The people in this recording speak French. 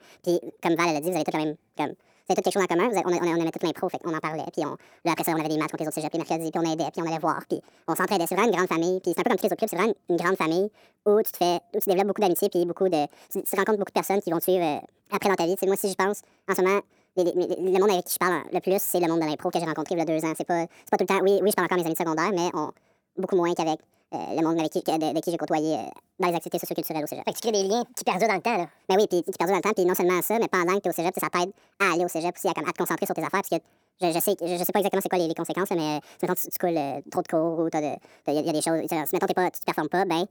Puis, comme Val l'a dit, vous avez tout la même. Comme, vous avez tout quelque chose en commun. Avez, on, a, on, a, on aimait tout l'impro, fait qu'on en parlait. Puis, on, là, après ça, on avait des matchs contre les autres sièges les mercredi. Puis, on aidait, puis on allait voir, puis on s'entraidait, C'est vraiment une grande famille. Puis, c'est un peu comme tous les autres clubs, c'est vraiment une, une grande famille. Où tu te fais où tu développes beaucoup d'amitié puis beaucoup de tu, tu te rencontres beaucoup de personnes qui vont te suivre euh, après dans ta vie. Tu sais, moi, si je pense, en ce moment les, les, les, le monde avec qui je parle le plus, c'est le monde de l'impro que j'ai rencontré il y a deux ans. C'est pas c'est pas tout le temps Oui, oui, je parle encore à mes amis de secondaire, mais on beaucoup moins qu'avec euh, le monde avec qui, que, de, de qui j'ai côtoyé euh, dans les activités socioculturelles au Cégep. Fait que tu crées des liens qui perdurent dans le temps, là mais ben oui, puis qui perdure dans le temps. Puis non seulement ça, mais pendant que tu es au Cégep, ça t'aide à aller au Cégep aussi, à, comme, à te concentrer sur tes affaires. Parce que je je sais, je, je sais pas exactement c'est quoi les, les conséquences, là, mais euh, si, mettons, tu, tu coules euh, trop de cours ou il de, de, y, y a des choses... Si, mettons, t'es pas, tu, tu performes pas, ben